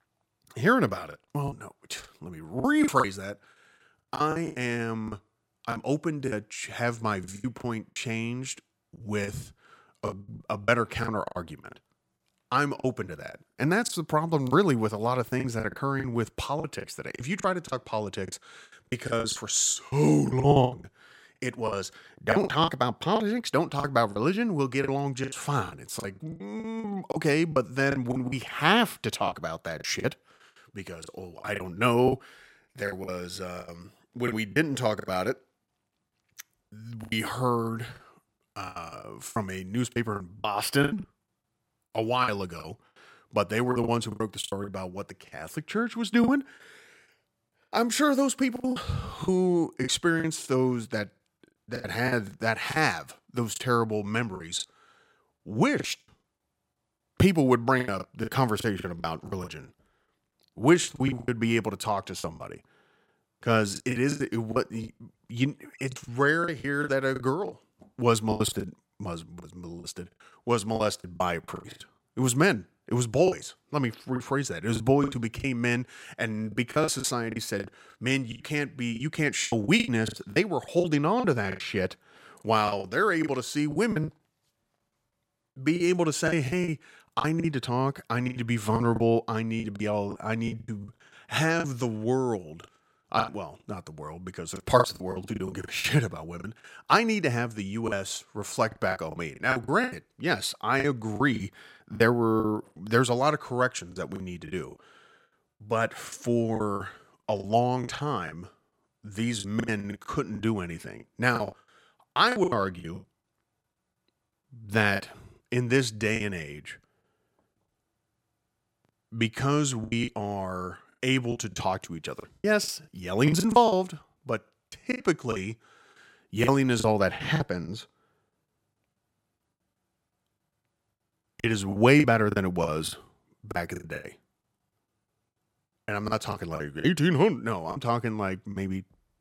hearing about it well no let me rephrase that i am i'm open to have my viewpoint changed with a, a better counter argument i'm open to that and that's the problem really with a lot of things that are occurring with politics today if you try to talk politics because for so long it was, don't talk about politics, don't talk about religion, we'll get along just fine. It's like, mm, okay, but then when we have to talk about that shit, because, oh, I don't know, there was, um, when we didn't talk about it, we heard uh, from a newspaper in Boston a while ago, but they were the ones who broke the story about what the Catholic Church was doing. I'm sure those people who experienced those that, that had that have those terrible memories, wished people would bring up the conversation about religion. wished we could be able to talk to somebody, because it is what you. It's rare to hear that a girl was molested was, was molested was molested by a priest. It was men it was boys let me rephrase that it was boys who became men and because society said men you can't be you can't show weakness they were holding on to that shit while they're able to see women be able to say hey i need to talk i need to be vulnerable i need to be all i need to have the world I well, not the world, because there's parts of the world who don't give a shit about women. I need to have the U.S. reflect back on me. Now, granted, yes, I agree there were there's a lot of corrections that we need to do. But for a long time, these men couldn't do anything. Now, I would argue that in this day and age, because we are Able to talk to each other. Yes, yelling's involved, but typically yelling is all that happens. It is way better than it was back in the day. And I'm not talking like 1800, no, I'm talking like maybe